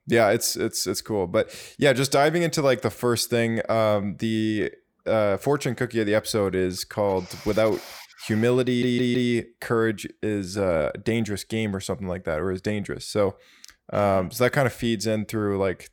um yeah it's it's it's cool but yeah just diving into like the first thing um the uh fortune cookie of the episode is called without humility courage is a dangerous game or something like that or is dangerous so um so that kind of feeds in through like